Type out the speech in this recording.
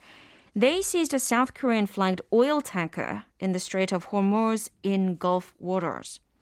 they seized a South Korean flagged oil tanker in the Strait of Hormuz in Gulf waters.